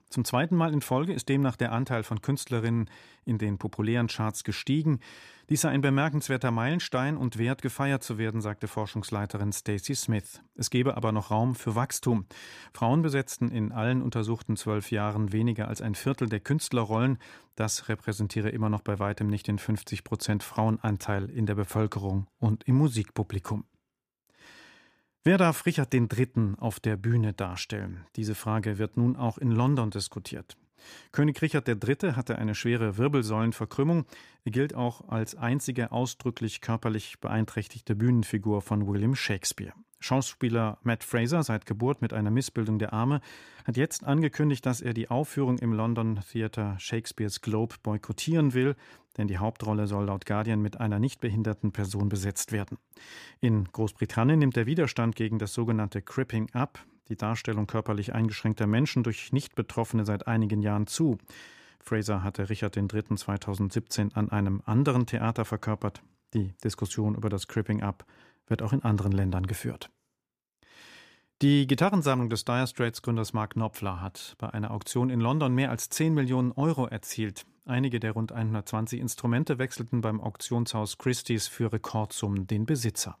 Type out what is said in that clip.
Zum zweiten Mal in Folge ist demnach der Anteil von Künstlerinnen in den populären Charts gestiegen. Dies sei ein bemerkenswerter Meilenstein und wert gefeiert zu werden, sagte Forschungsleiterin Stacy Smith. Es gebe aber noch Raum für Wachstum. Frauen besetzten in allen untersuchten zwölf Jahren weniger als ein Viertel der Künstlerrollen. Das repräsentiere immer noch bei weitem nicht den 50 Frauenanteil in der Bevölkerung und im Musikpublikum. Wer darf Richard den auf der Bühne darstellen? Diese Frage wird nun auch in London diskutiert. König Richard der hatte eine schwere Wirbelsäulenverkrümmung. Er gilt auch als einzige ausdrücklich körperlich beeinträchtigte Bühnenfigur von William Shakespeare. Schauspieler Matt Fraser, seit Geburt mit einer Missbildung der Arme, hat jetzt angekündigt, dass er die Aufführung im London theater Shakespeare's Globe boykottieren will, denn die Hauptrolle soll laut Guardian mit einer nicht behinderten Person besetzt werden. In Großbritannien nimmt der Widerstand gegen das sogenannte Cripping-Up, die Darstellung körperlich eingeschränkter Menschen durch Nichtbetroffene, seit einigen Jahren zu. Fraser hatte Richard III. 2017 an einem anderen Theater verkörpert. Die Diskussion über das Cripping-Up wird auch in anderen Ländern geführt. Die Gitarrensammlung des Dire Straits Gründers Mark Knopfler hat bei einer Auktion in London mehr als 10 Millionen Euro erzielt. Einige der rund 120 Instrumente wechselten beim Auktionshaus Christie's für Rekordsummen den Besitzer.